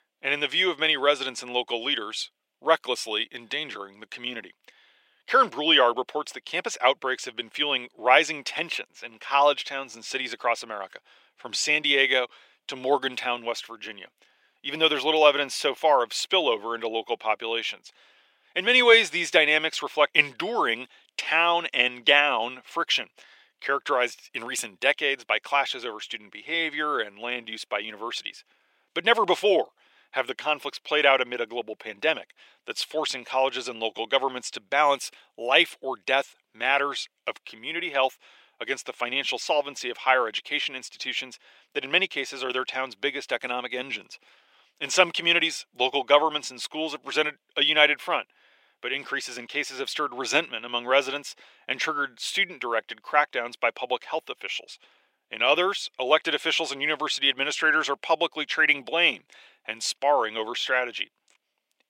And in the view of many residents and local leaders, recklessly endangering the community. Karen Bruiliard reports that campus outbreaks have been fueling rising tensions in college towns and cities across America, from San Diego to Morgantown, West Virginia, even though there's little evidence so far of spillover into local populations. In many ways, these dynamics reflect enduring town and gown friction, characterized in recent decades by clashes over student behavior and land use by universities. But never before have the conflicts played out amid a global pandemic that's forcing colleges and local governments to balance life or death matters of community health against the financial solvency of higher education institutions that, in many cases, are their town's biggest economic engines. In some communities, local governments and schools have presented a united front. But increases in cases have stirred resentment among residents and triggered student directed crackdowns by public health officials. In others, elected officials and university administrators are publicly trading blame and sparring over strategy.